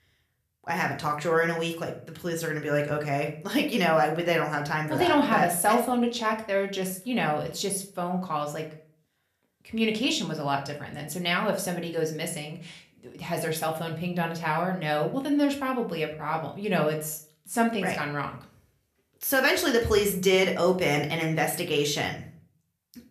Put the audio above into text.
I haven't talked to her in a week. Like the police are going to be like, okay, like you know, I they don't have time for that. Well, they that, don't have a cell I, phone to check. They're just, you know, it's just phone calls. Like communication was a lot different then. So now, if somebody goes missing, has their cell phone pinged on a tower? No. Well, then there's probably a problem. You know, it's something's right. gone wrong. So eventually, the police did open an investigation